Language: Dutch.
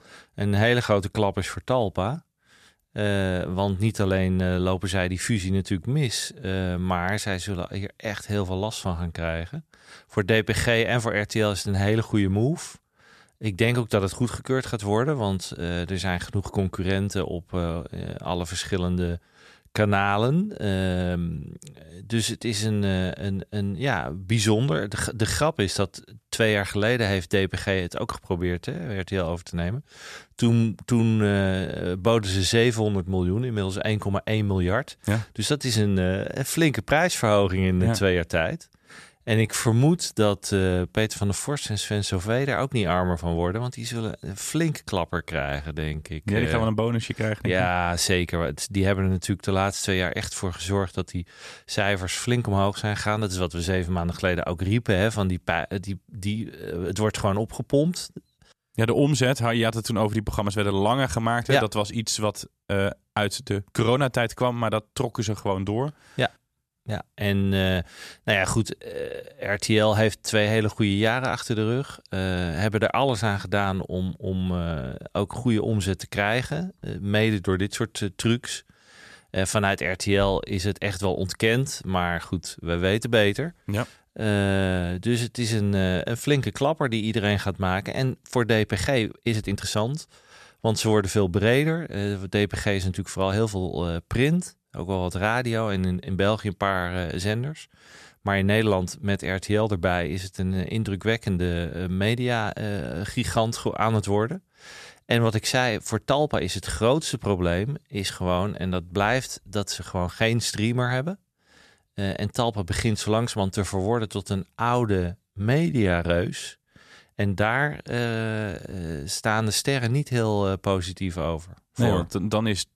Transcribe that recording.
een hele grote klap is voor Talpa. Uh, want niet alleen uh, lopen zij die fusie natuurlijk mis, uh, maar zij zullen hier echt heel veel last van gaan krijgen. Voor DPG en voor RTL is het een hele goede move. Ik denk ook dat het goedgekeurd gaat worden, want uh, er zijn genoeg concurrenten op uh, alle verschillende. Kanalen. Uh, dus het is een, een, een ja, bijzonder. De, de grap is dat twee jaar geleden heeft DPG het ook geprobeerd, werd heel over te nemen. Toen, toen uh, boden ze 700 miljoen, inmiddels 1,1 miljard. Ja. Dus dat is een, een flinke prijsverhoging in de ja. twee jaar tijd. En ik vermoed dat uh, Peter van der Forst en Sven Sauvé... daar ook niet armer van worden. Want die zullen een flink klapper krijgen, denk ik. Nee, ja, die gaan wel een bonusje krijgen, denk Ja, ik. zeker. Die hebben er natuurlijk de laatste twee jaar echt voor gezorgd... dat die cijfers flink omhoog zijn gegaan. Dat is wat we zeven maanden geleden ook riepen. Hè, van die, die, die, het wordt gewoon opgepompt. Ja, de omzet. Je had het toen over die programma's werden langer gemaakt. Hè? Ja. Dat was iets wat uh, uit de coronatijd kwam. Maar dat trokken ze gewoon door. Ja. Ja, en uh, nou ja, goed, uh, RTL heeft twee hele goede jaren achter de rug. Uh, hebben er alles aan gedaan om, om uh, ook goede omzet te krijgen, uh, mede door dit soort uh, trucs. Uh, vanuit RTL is het echt wel ontkend, maar goed, we weten beter. Ja. Uh, dus het is een, een flinke klapper die iedereen gaat maken. En voor DPG is het interessant, want ze worden veel breder. Uh, DPG is natuurlijk vooral heel veel uh, print ook wel wat radio en in België een paar uh, zenders, maar in Nederland met RTL erbij is het een indrukwekkende media uh, gigant aan het worden. En wat ik zei voor Talpa is het grootste probleem is gewoon en dat blijft dat ze gewoon geen streamer hebben. Uh, en Talpa begint zo langzamerhand te verworden tot een oude media reus. En daar uh, staan de sterren niet heel uh, positief over. Voor. Nee, want dan is